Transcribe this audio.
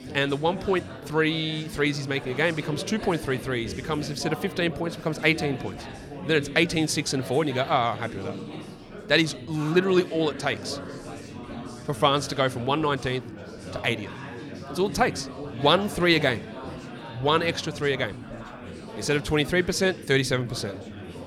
And the 1.3 threes he's making a game becomes 2.3 threes, becomes instead of 15 points, becomes 18 points. Then it's 18, 6, and 4. And you go, oh, I'm happy with that. That is literally all it takes for France to go from 119th to 80th. It's all it takes. One three a game. One extra three a game. Instead of twenty-three percent, thirty-seven percent.